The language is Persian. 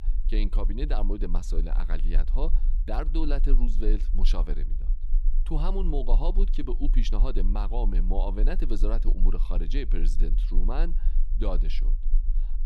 که این کابینه در مورد مسائل اقلیت ها در دولت روزولت مشاوره میداد تو همون موقع ها بود که به او پیشنهاد مقام معاونت وزارت امور خارجه پرزیدنت رومن داده شد